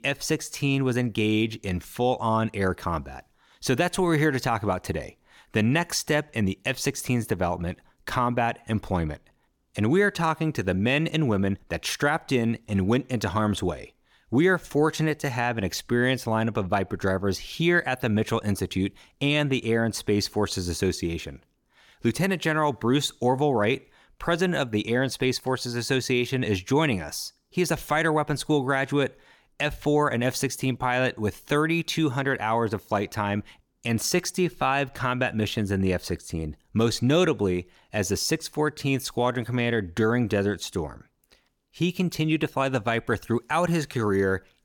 F 16 was engaged in full on air combat. So that's what we're here to talk about today. The next step in the F 16's development, combat employment. And we are talking to the men and women that strapped in and went into harm's way. We are fortunate to have an experienced lineup of Viper drivers here at the Mitchell Institute and the Air and Space Forces Association. Lieutenant General Bruce Orville Wright, President of the Air and Space Forces Association, is joining us. He is a fighter weapon school graduate, F 4 and F 16 pilot with 3,200 hours of flight time and 65 combat missions in the F 16, most notably as the 614th Squadron Commander during Desert Storm. He continued to fly the Viper throughout his career,